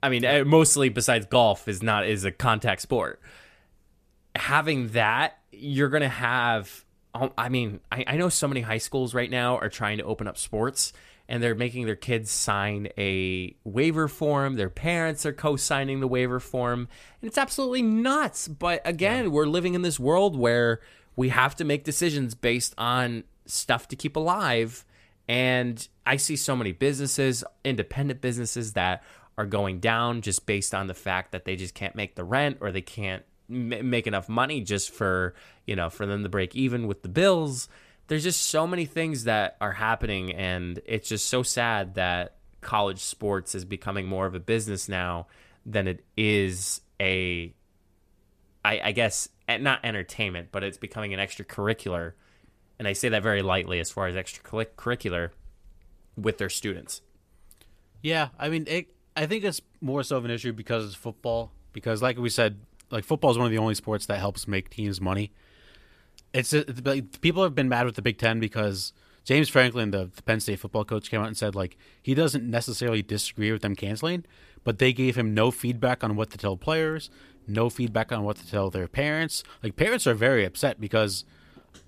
i mean yeah. mostly besides golf is not is a contact sport having that you're gonna have i mean I, I know so many high schools right now are trying to open up sports and they're making their kids sign a waiver form their parents are co-signing the waiver form and it's absolutely nuts but again yeah. we're living in this world where we have to make decisions based on stuff to keep alive and i see so many businesses independent businesses that are going down just based on the fact that they just can't make the rent or they can't m- make enough money just for you know for them to break even with the bills there's just so many things that are happening and it's just so sad that college sports is becoming more of a business now than it is a i, I guess not entertainment but it's becoming an extracurricular and i say that very lightly as far as extracurricular with their students yeah i mean it, i think it's more so of an issue because it's football because like we said like football is one of the only sports that helps make teams money it's, a, it's like, people have been mad with the big ten because james franklin the, the penn state football coach came out and said like he doesn't necessarily disagree with them canceling but they gave him no feedback on what to tell players no feedback on what to tell their parents like parents are very upset because